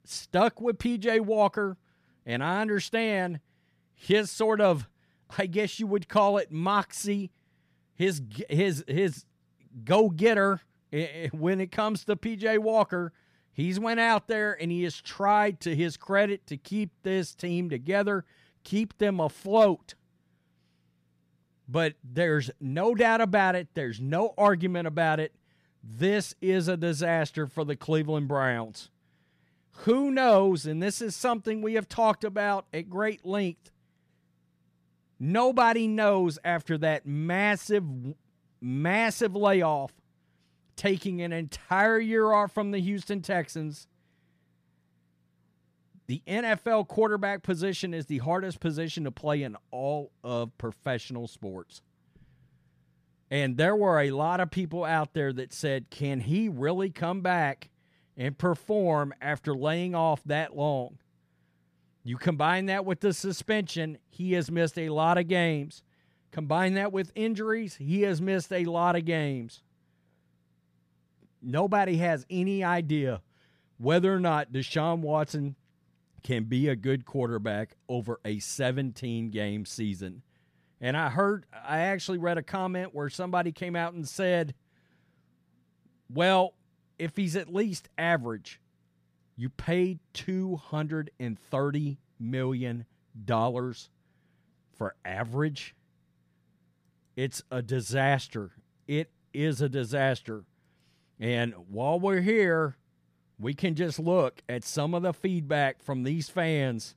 stuck with PJ Walker. And I understand. His sort of, I guess you would call it moxie, his his his go getter when it comes to PJ Walker, he's went out there and he has tried to his credit to keep this team together, keep them afloat. But there's no doubt about it. There's no argument about it. This is a disaster for the Cleveland Browns. Who knows? And this is something we have talked about at great length. Nobody knows after that massive, massive layoff, taking an entire year off from the Houston Texans. The NFL quarterback position is the hardest position to play in all of professional sports. And there were a lot of people out there that said, can he really come back and perform after laying off that long? You combine that with the suspension, he has missed a lot of games. Combine that with injuries, he has missed a lot of games. Nobody has any idea whether or not Deshaun Watson can be a good quarterback over a 17 game season. And I heard, I actually read a comment where somebody came out and said, Well, if he's at least average. You paid two hundred and thirty million dollars for average. It's a disaster. It is a disaster. And while we're here, we can just look at some of the feedback from these fans.